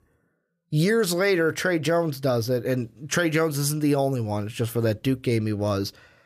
Years later, Trey Jones does it and Trey Jones isn't the only one. It's just for that Duke game he was.